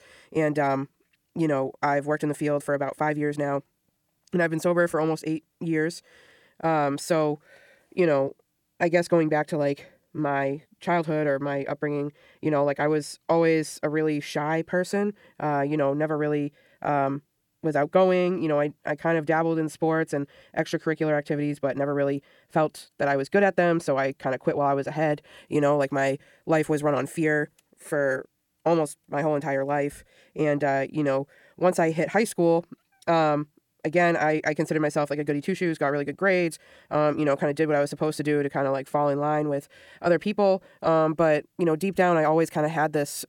And, um, you know, I've worked in the field for about five years now, and I've been sober for almost eight years. Um, so you know, I guess going back to like my childhood or my upbringing, you know, like I was always a really shy person uh you know never really um was outgoing you know i i kind of dabbled in sports and extracurricular activities but never really felt that i was good at them so i kind of quit while i was ahead you know like my life was run on fear for almost my whole entire life and uh you know once i hit high school um Again, I, I considered myself like a goody two shoes, got really good grades, um, you know, kind of did what I was supposed to do to kind of like fall in line with other people. Um, but, you know, deep down, I always kind of had this,